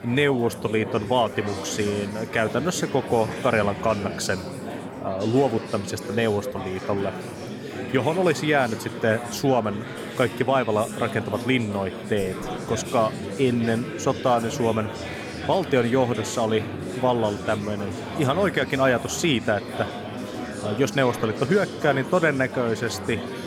Neuvostoliiton vaatimuksiin, käytännössä koko Karjalan kannaksen luovuttamisesta Neuvostoliitolle, johon olisi jäänyt sitten Suomen kaikki vaivalla rakentamat linnoitteet, koska ennen sotaa niin Suomen Valtion johdossa oli vallalla tämmöinen ihan oikeakin ajatus siitä, että jos Neuvostoliitto hyökkää, niin todennäköisesti